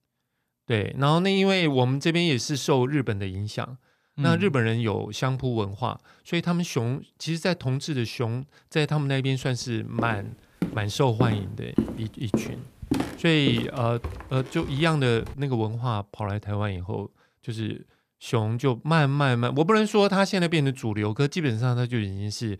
。对，然后那因为我们这边也是受日本的影响，嗯、那日本人有相扑文化，所以他们熊其实，在同治的熊在他们那边算是蛮蛮受欢迎的一一群，所以呃。呃，就一样的那个文化跑来台湾以后，就是熊就慢慢慢,慢，我不能说它现在变得主流，可基本上它就已经是